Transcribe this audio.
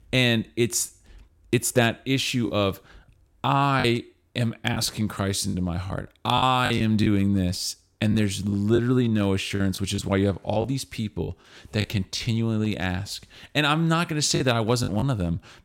and it's it's that issue of i am asking christ into my heart i am doing this and there's literally no assurance which is why you have all these people that continually ask. And I'm not going to say that I wasn't one of them